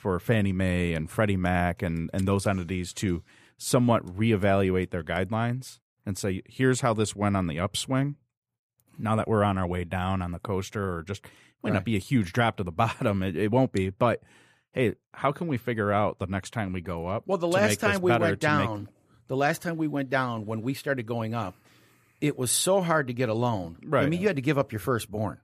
Fannie Mae and Freddie Mac and, and those entities to somewhat reevaluate their guidelines and say, here's how this went on the upswing. Now that we're on our way down on the coaster, or just it might right. not be a huge drop to the bottom. It, it won't be. But hey, how can we figure out the next time we go up? Well, the last time we better, went down, make... the last time we went down, when we started going up, it was so hard to get a loan. Right. I mean, you had to give up your firstborn.